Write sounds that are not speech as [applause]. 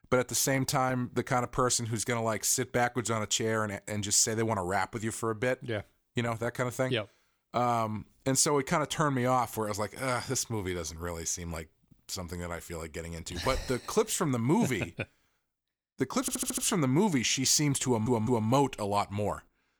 but at the same time the kind of person who's going to like sit backwards on a chair and and just say they want to rap with you for a bit yeah you know that kind of thing yeah um and so it kind of turned me off where I was like uh this movie doesn't really seem like something that I feel like getting into but the clips from the movie [laughs] the clips from the movie she seems to emote a lot more